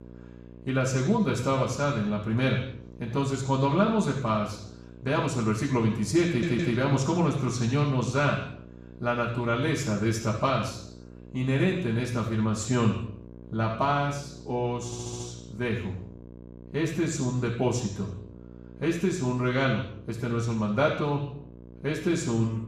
Y la segunda está basada en la primera. Entonces, cuando hablamos de paz, veamos el versículo 27 y veamos cómo nuestro Señor nos da. La naturaleza de esta paz inherente en esta afirmación, la paz os dejo. Este es un depósito, este es un regalo, este no es un mandato, este es un